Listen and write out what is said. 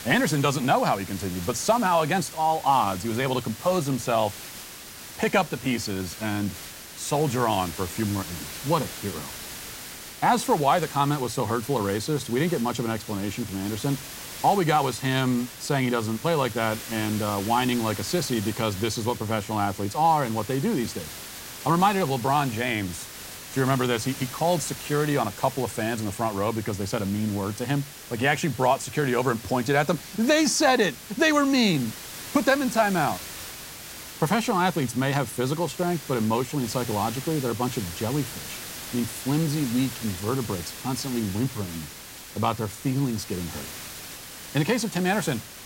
Anderson doesn't know how he continued, but somehow, against all odds, he was able to compose himself, pick up the pieces, and soldier on for a few more innings. What a hero. As for why the comment was so hurtful or racist, we didn't get much of an explanation from Anderson. All we got was him saying he doesn't play like that and uh, whining like a sissy because this is what professional athletes are and what they do these days. I'm reminded of LeBron James. If you remember this, he, he called security on a couple of fans in the front row because they said a mean word to him. Like he actually brought security over and pointed at them. They said it. They were mean. Put them in timeout. Professional athletes may have physical strength, but emotionally and psychologically, they're a bunch of jellyfish. I mean, flimsy, weak invertebrates constantly whimpering about their feelings getting hurt. In the case of Tim Anderson,